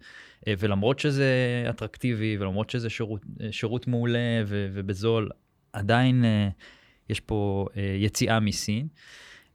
ולמרות שזה אטרקטיבי, ולמרות שזה שירות, שירות מעולה ובזול, עדיין יש פה יציאה מסין.